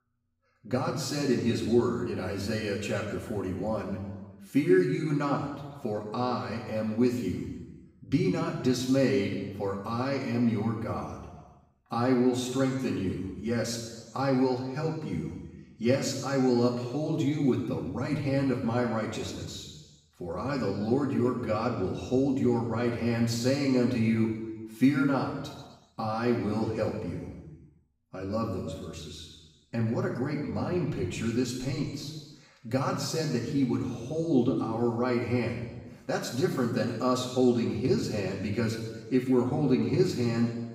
God said in His Word in Isaiah chapter 41 Fear you not, for I am with you. Be not dismayed, for I am your God. I will strengthen you. Yes, I will help you. Yes, I will uphold you with the right hand of my righteousness. For I, the Lord your God, will hold your right hand, saying unto you, Fear not, I will help you. I love those verses. And what a great mind picture this paints. God said that he would hold our right hand. That's different than us holding his hand, because if we're holding his hand,